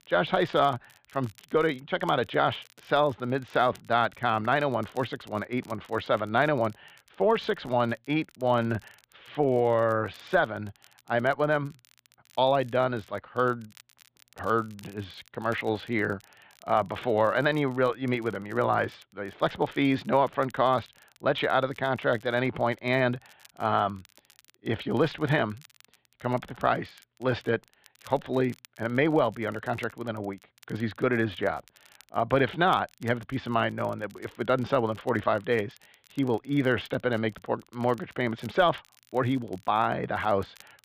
josh Hysaw from go to you can check him out at josh sells the mid 901 901-461-8147 901-461-8147 i met with him all i'd done is like heard heard his commercials here uh, before and then you real, you meet with him you realize these flexible fees no upfront cost let you out of the contract at any point and um, if you list with him you come up with the price list it hopefully and it may well be under contract within a week because he's good at his job uh, but if not you have the peace of mind knowing that if it doesn't sell within 45 days he will either step in and make the mortgage payments himself or he will buy the house